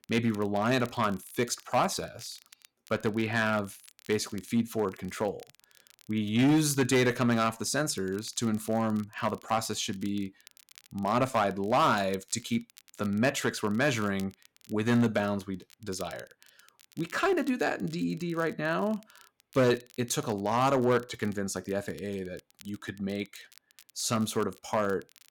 maybe reliant upon fixed process, but that we have basically feed forward control. We use the data coming off the sensors to inform how the process should be modified live to keep the metrics we're measuring within the bounds we d- desire. We kind of do that in DED right now, but it took a lot of work to convince like the FAA that you could make some sort of part